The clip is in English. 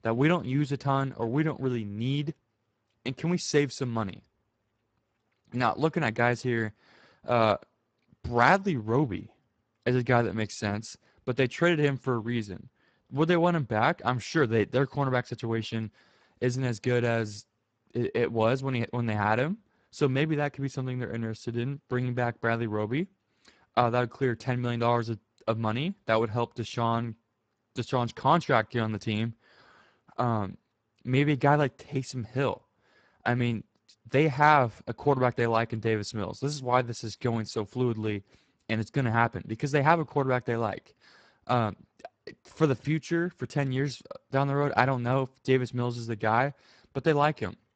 that we don't use a ton or we don't really need, and can we save some money? Now looking at guys here. Uh, Bradley Roby is a guy that makes sense, but they traded him for a reason. Would they want him back? I'm sure they. Their cornerback situation isn't as good as it was when he when they had him. So maybe that could be something they're interested in bringing back. Bradley Roby. Uh, that would clear 10 million dollars of, of money. That would help Deshaun Deshaun's contract get on the team. Um, maybe a guy like Taysom Hill. I mean. They have a quarterback they like in Davis Mills. This is why this is going so fluidly, and it's going to happen because they have a quarterback they like. Um, for the future, for 10 years down the road, I don't know if Davis Mills is the guy, but they like him.